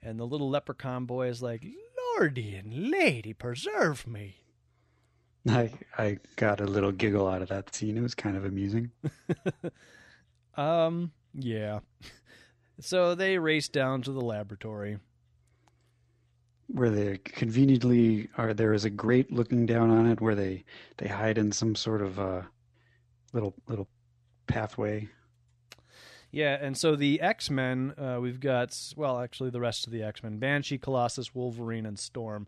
And the little leprechaun boy is like, Lordy and lady, preserve me. I, I got a little giggle out of that scene. It was kind of amusing. um, yeah. So they race down to the laboratory, where they conveniently are. There is a grate looking down on it, where they, they hide in some sort of uh, little little pathway. Yeah, and so the X Men uh, we've got. Well, actually, the rest of the X Men: Banshee, Colossus, Wolverine, and Storm.